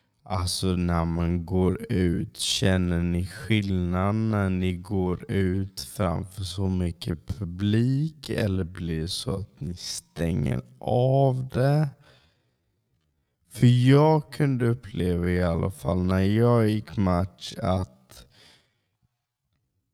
alltså när man går ut. Känner ni skillnad när ni går ut framför så mycket publik? Eller blir det så att ni stänger av det? För jag kunde uppleva i alla fall när jag gick match att